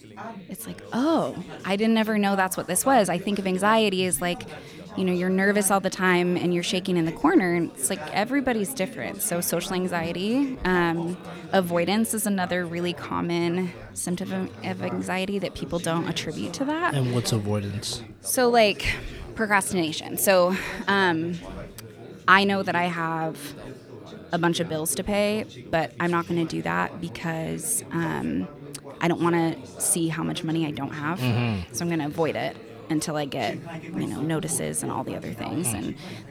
it's like, oh, I didn't ever know that's what this was. I think of anxiety as like, you know, you're nervous all the time and you're shaking in the corner. And it's like everybody's different. So, social anxiety, um, avoidance is another really common symptom of anxiety that people don't attribute to that. And what's avoidance? So, like procrastination. So, um, I know that I have a bunch of bills to pay, but I'm not going to do that because um, I don't want to see how much money i don't have mm-hmm. so i'm going to avoid it until i get you know notices and all the other things mm. and